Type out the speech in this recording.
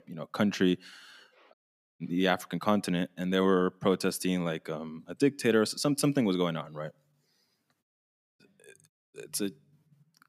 you know country. Uh, the African continent, and they were protesting like um a dictator some something was going on right it 's a